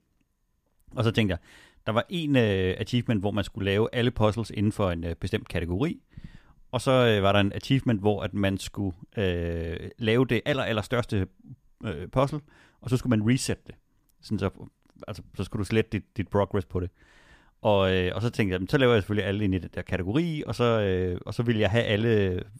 Og så tænkte jeg, der var en uh, achievement hvor man skulle lave alle puzzles inden for en uh, bestemt kategori. Og så var der en achievement, hvor at man skulle øh, lave det aller, aller største øh, puzzle, og så skulle man resette det. Sådan så, altså, så skulle du slette dit, dit progress på det. Og, øh, og så tænkte jeg, jamen, så laver jeg selvfølgelig alle ind i den der kategori, og så, øh, og så vil jeg have alle,